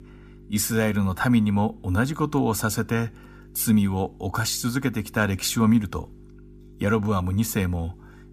、イスラエルの民にも同じことをさせて罪を犯し続けてきた歴史を見ると、ヤロブアム2世も